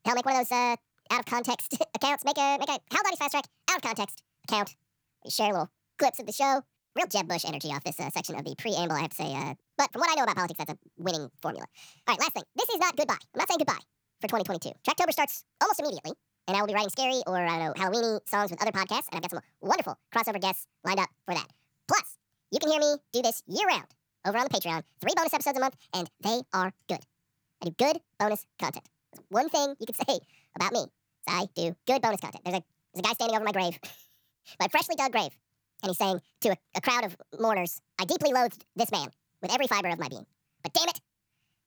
Hell, make one of those uh, out of context accounts. Make a make a Hal Dottie's Fast Track out of context account. Where you share little clips of the show real jeb bush energy off this uh, section of the preamble i have to say uh, but from what i know about politics that's a winning formula all right last thing this is not goodbye i'm not saying goodbye for 2022 tractober starts almost immediately and i will be writing scary or i don't know hallowe'en songs with other podcasts and i've got some wonderful crossover guests lined up for that plus you can hear me do this year round over on the Patreon, three bonus episodes a month, and they are good. I do good bonus content. There's one thing you could say about me is I do good bonus content. There's a, there's a guy standing over my grave, my freshly dug grave, and he's saying to a, a crowd of mourners, I deeply loathed this man with every fiber of my being, but damn it.